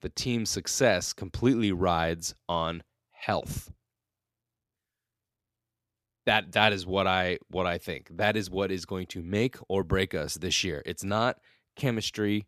the team's success completely rides on health. That, that is what I, what I think that is what is going to make or break us this year it's not chemistry